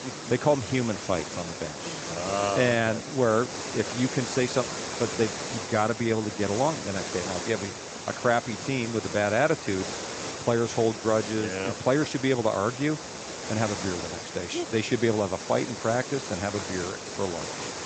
they call them human fights on the bench. Uh, and okay. where if you can say something, but they've, you've got to be able to get along the next day. Now, if you have a, a crappy team with a bad attitude, players hold grudges, yeah. and players should be able to argue. And have a beer the next day. They should be able to have a fight in practice and have a beer for lunch.